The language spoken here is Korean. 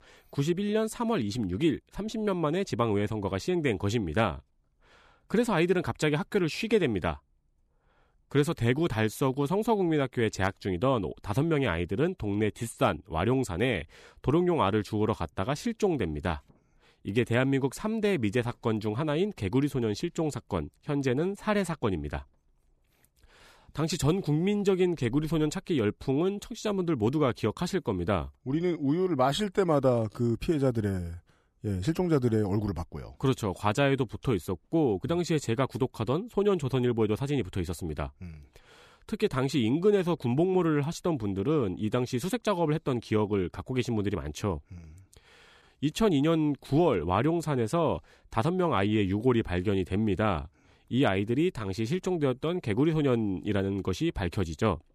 91년 3월 26일, 30년 만에 지방의회 선거가 시행된 것입니다. 그래서 아이들은 갑자기 학교를 쉬게 됩니다. 그래서 대구 달서구 성서국민학교에 재학 중이던 (5명의) 아이들은 동네 뒷산 와룡산에 도룡뇽 알을 주우러 갔다가 실종됩니다 이게 대한민국 (3대) 미제 사건 중 하나인 개구리 소년 실종 사건 현재는 살해 사건입니다 당시 전 국민적인 개구리 소년 찾기 열풍은 청취자분들 모두가 기억하실 겁니다 우리는 우유를 마실 때마다 그 피해자들의 예, 실종자들의 얼굴을 봤고요. 그렇죠. 과자에도 붙어 있었고, 그 당시에 제가 구독하던 소년 조선일보에도 사진이 붙어 있었습니다. 음. 특히 당시 인근에서 군복무를 하시던 분들은 이 당시 수색 작업을 했던 기억을 갖고 계신 분들이 많죠. 음. 2002년 9월, 와룡산에서 5명 아이의 유골이 발견이 됩니다. 음. 이 아이들이 당시 실종되었던 개구리 소년이라는 것이 밝혀지죠.